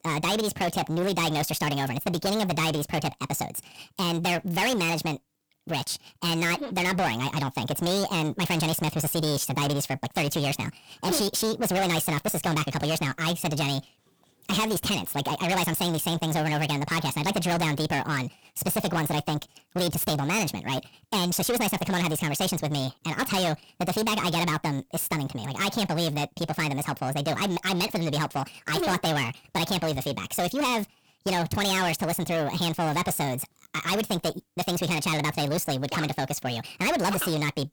uh diabetes pro tip newly diagnosed or starting over and it's the beginning of the diabetes pro tip episodes and they're very management rich and not mm-hmm. they're not boring I, I don't think it's me and my friend jenny smith who's a cd she's had diabetes for like 32 years now and mm-hmm. she she was really nice enough this is going back a couple of years now i said to jenny i have these tenants like I, I realize i'm saying these same things over and over again in the podcast and i'd like to drill down deeper on specific ones that i think lead to stable management right and so she was nice enough to come on and have these conversations with me and i'll tell you that the feedback I get about them is stunning to me. Like, I can't believe that people find them as helpful as they do. I, m- I meant for them to be helpful. I mm-hmm. thought they were, but I can't believe the feedback. So, if you have, you know, 20 hours to listen through a handful of episodes, I, I would think that the things we kind of chatted about today loosely would yeah. come into focus for you. And I would love okay. to see you not be,